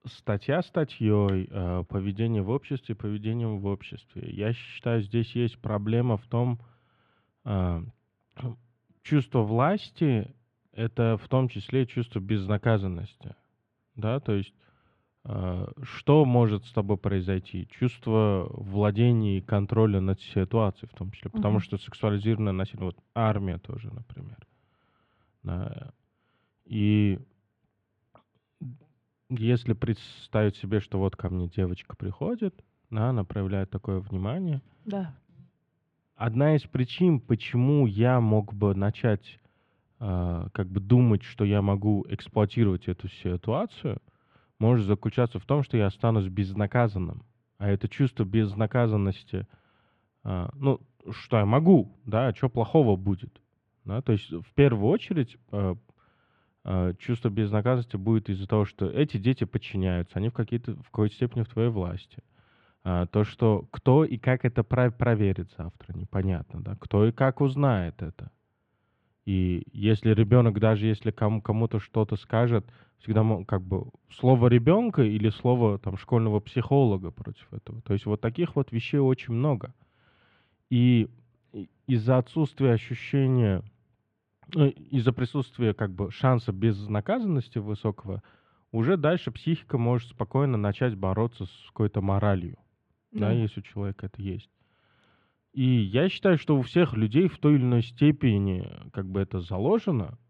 статья статьей э, поведение в обществе поведением в обществе я считаю здесь есть проблема в том э, чувство власти это в том числе чувство безнаказанности да то есть э, что может с тобой произойти чувство владения и контроля над ситуацией в том числе потому mm-hmm. что сексуализированная насилие вот армия тоже например да. и если представить себе, что вот ко мне девочка приходит, да, она проявляет такое внимание. Да. Одна из причин, почему я мог бы начать, э, как бы думать, что я могу эксплуатировать эту ситуацию, может заключаться в том, что я останусь безнаказанным. А это чувство безнаказанности, э, ну, что я могу, да, что плохого будет. Да? То есть, в первую очередь, э, чувство безнаказанности будет из-за того, что эти дети подчиняются, они в, какие-то, в какой-то степени в твоей власти. То, что кто и как это прав- проверит завтра, непонятно, да? Кто и как узнает это? И если ребенок, даже если кому- кому-то что-то скажет, всегда как бы слово ребенка или слово там, школьного психолога против этого. То есть вот таких вот вещей очень много. И из-за отсутствия ощущения из-за присутствия как бы шанса безнаказанности высокого уже дальше психика может спокойно начать бороться с какой-то моралью, mm-hmm. да, если у человека это есть. И я считаю, что у всех людей в той или иной степени как бы это заложено,